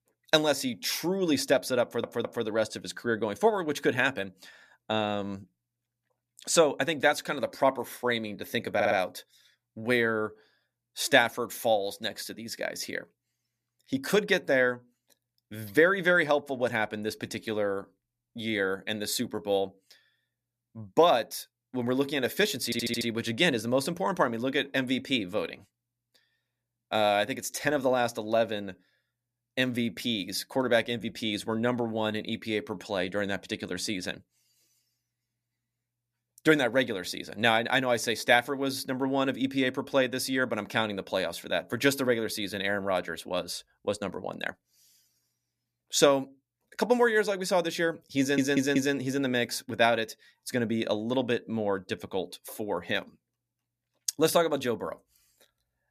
Unless he truly steps it up for the rest of his career going forward, which could happen. Um, so I think that's kind of the proper framing to think about where Stafford falls next to these guys here. He could get there. Very, very helpful what happened this particular year and the Super Bowl. But when we're looking at efficiency, which again is the most important part, I mean, look at MVP voting. Uh, I think it's 10 of the last 11. MVPs, quarterback MVPs were number 1 in EPA per play during that particular season. During that regular season. Now, I, I know I say Stafford was number 1 of EPA per play this year, but I'm counting the playoffs for that. For just the regular season, Aaron Rodgers was was number 1 there. So, a couple more years like we saw this year, he's in he's in the mix without it. It's going to be a little bit more difficult for him. Let's talk about Joe Burrow.